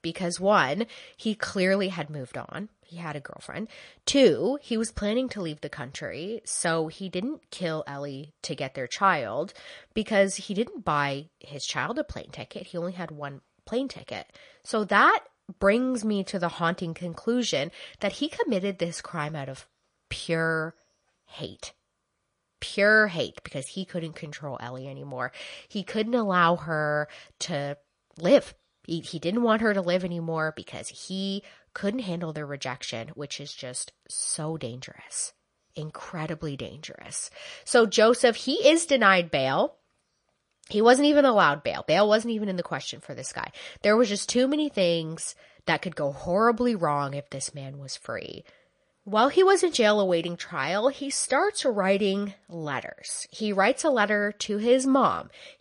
because one, he clearly had moved on. He had a girlfriend. Two, he was planning to leave the country. So he didn't kill Ellie to get their child because he didn't buy his child a plane ticket. He only had one plane ticket. So that brings me to the haunting conclusion that he committed this crime out of pure hate, pure hate because he couldn't control Ellie anymore. He couldn't allow her to live. He, he didn't want her to live anymore because he couldn't handle their rejection which is just so dangerous incredibly dangerous so joseph he is denied bail he wasn't even allowed bail bail wasn't even in the question for this guy there was just too many things that could go horribly wrong if this man was free while he was in jail awaiting trial, he starts writing letters. He writes a letter to his mom.